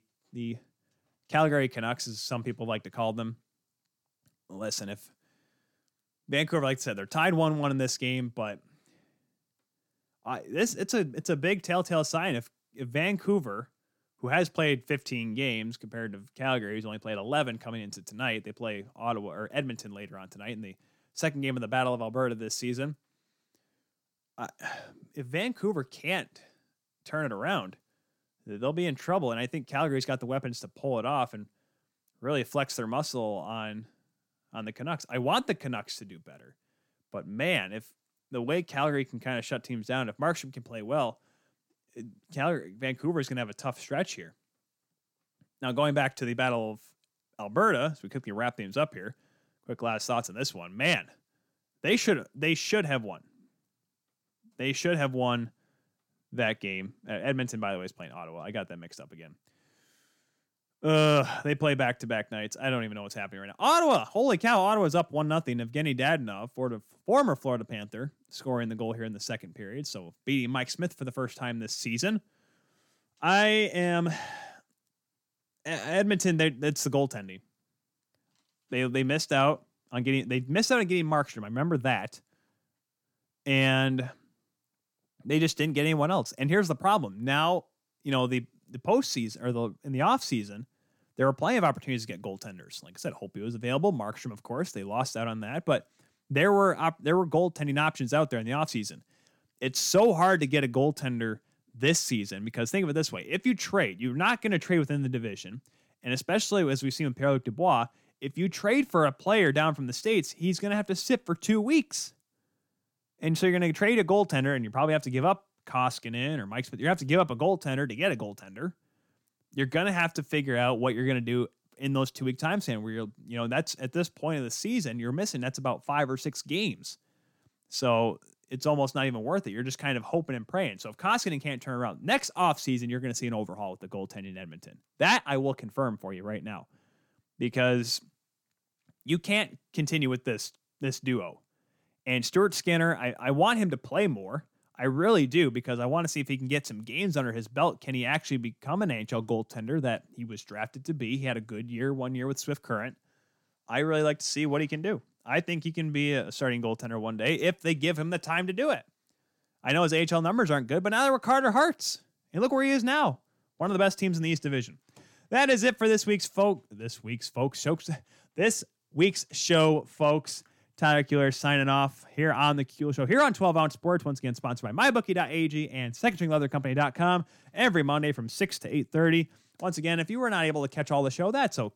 the Calgary Canucks, as some people like to call them. Listen, if Vancouver, like I said, they're tied one-one in this game, but uh, this it's a it's a big telltale sign if, if Vancouver, who has played 15 games compared to Calgary, who's only played 11, coming into tonight, they play Ottawa or Edmonton later on tonight in the second game of the Battle of Alberta this season. Uh, if Vancouver can't turn it around, they'll be in trouble, and I think Calgary's got the weapons to pull it off and really flex their muscle on on the Canucks. I want the Canucks to do better, but man, if the way Calgary can kind of shut teams down, if Markstrom can play well, Calgary Vancouver is going to have a tough stretch here. Now going back to the Battle of Alberta, so we quickly wrap things up here. Quick last thoughts on this one, man. They should they should have won. They should have won that game. Edmonton, by the way, is playing Ottawa. I got that mixed up again. Uh, they play back to back nights. I don't even know what's happening right now. Ottawa, holy cow! Ottawa's up one nothing. Evgeny Dadnov, for former Florida Panther, scoring the goal here in the second period, so beating Mike Smith for the first time this season. I am Edmonton. That's the goaltending. They they missed out on getting. They missed out on getting Markstrom. I remember that, and they just didn't get anyone else. And here's the problem. Now you know the the postseason or the in the off season. There were plenty of opportunities to get goaltenders. Like I said, Hopi was available. Markstrom, of course, they lost out on that, but there were op- there were goaltending options out there in the offseason. It's so hard to get a goaltender this season because think of it this way: if you trade, you're not going to trade within the division, and especially as we've seen with Pierre Dubois, if you trade for a player down from the states, he's going to have to sit for two weeks, and so you're going to trade a goaltender, and you probably have to give up Koskinen or Mike Smith. You have to give up a goaltender to get a goaltender you're going to have to figure out what you're going to do in those two week time span where you will you know that's at this point of the season you're missing that's about five or six games so it's almost not even worth it you're just kind of hoping and praying so if costigan can't turn around next off season you're going to see an overhaul with the goaltending in edmonton that i will confirm for you right now because you can't continue with this this duo and stuart skinner i, I want him to play more I really do because I want to see if he can get some games under his belt. Can he actually become an NHL goaltender that he was drafted to be? He had a good year, one year with Swift Current. I really like to see what he can do. I think he can be a starting goaltender one day if they give him the time to do it. I know his HL numbers aren't good, but now they're with Carter Hartz. And look where he is now. One of the best teams in the East Division. That is it for this week's folk, this week's folks, show- this week's show, folks. Tyler Keeler signing off here on the Kuebler Show. Here on Twelve Ounce Sports, once again sponsored by MyBookie.ag and SecondStringLeatherCompany.com. Every Monday from six to eight thirty. Once again, if you were not able to catch all the show, that's